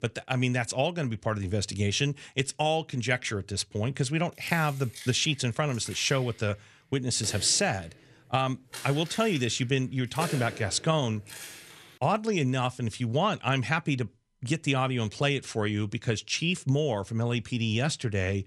But the, I mean, that's all going to be part of the investigation. It's all conjecture at this point because we don't have the the sheets in front of us that show what the witnesses have said. Um, I will tell you this: you've been you're talking about Gascon. Oddly enough, and if you want, I'm happy to get the audio and play it for you because Chief Moore from LAPD yesterday.